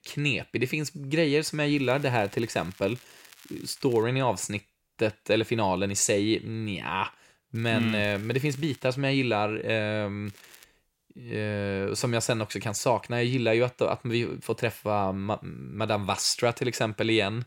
knepig, det finns grejer som jag gillar, det här till exempel, storyn i avsnittet eller finalen i sig, nja, men, mm. eh, men det finns bitar som jag gillar eh, eh, som jag sen också kan sakna, jag gillar ju att, att vi får träffa Ma- Madame Vastra till exempel igen,